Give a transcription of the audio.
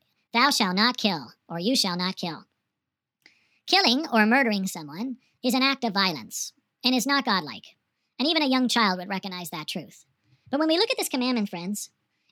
Thou shalt not kill, or you shall not kill. Killing or murdering someone is an act of violence and is not godlike. And even a young child would recognize that truth. But when we look at this commandment, friends,